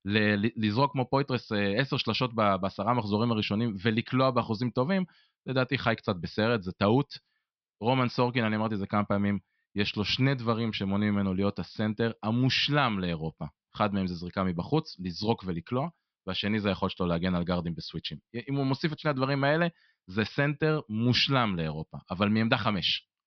ל- לזרוק כמו פויטרס עשר שלשות בעשרה מחזורים הראשונים ולקלוע באחוזים טובים, לדעתי חי קצת בסרט, זה טעות. רומן סורקין, אני א� יש לו שני דברים שמונעים ממנו להיות הסנטר המושלם לאירופה. אחד מהם זה זריקה מבחוץ, לזרוק ולקלוע, והשני זה היכול שלו להגן על גרדים בסוויצ'ים. אם הוא מוסיף את שני הדברים האלה, זה סנטר מושלם לאירופה, אבל מעמדה חמש,